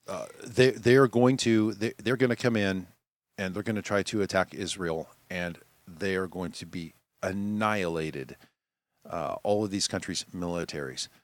uh, they they are going to they are going to come in, and they're going to try to attack Israel, and they are going to be annihilated. Uh, all of these countries' militaries,